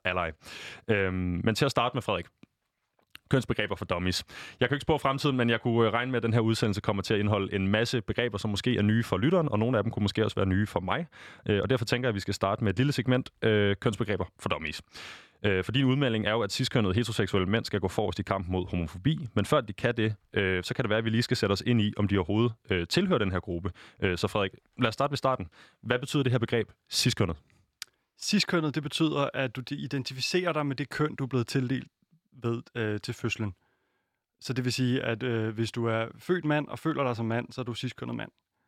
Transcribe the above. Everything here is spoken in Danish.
ally. Øh, men til at starte med, Frederik, kønsbegreber for dummies. Jeg kan ikke spå fremtiden, men jeg kunne regne med, at den her udsendelse kommer til at indeholde en masse begreber, som måske er nye for lytteren, og nogle af dem kunne måske også være nye for mig. Øh, og derfor tænker jeg, at vi skal starte med et lille segment øh, kønsbegreber for dummies. For din udmelding er jo, at cis heteroseksuelle mænd skal gå forrest i kamp mod homofobi, men før de kan det, så kan det være, at vi lige skal sætte os ind i, om de overhovedet tilhører den her gruppe. Så Frederik, lad os starte ved starten. Hvad betyder det her begreb, cis Ciskønnet det betyder, at du identificerer dig med det køn, du er blevet tildelt ved til fødslen. Så det vil sige, at hvis du er født mand og føler dig som mand, så er du cis mand